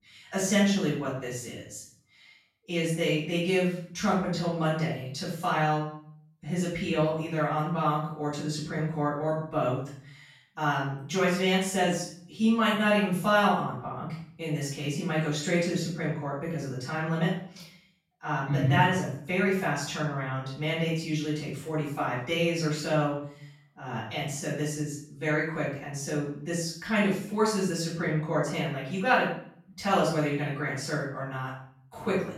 essentially what this is is they they give trump until monday to file his appeal, either on banc or to the Supreme Court, or both. Um, Joyce Vance says he might not even file on banc in this case. He might go straight to the Supreme Court because of the time limit. Uh, but mm-hmm. that is a very fast turnaround. Mandates usually take forty-five days or so, uh, and so this is very quick. And so this kind of forces the Supreme Court's hand. Like you got to tell us whether you're going to grant cert or not quickly.